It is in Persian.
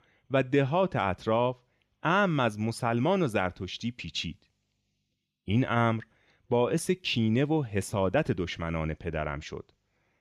و دهات اطراف ام از مسلمان و زرتشتی پیچید. این امر باعث کینه و حسادت دشمنان پدرم شد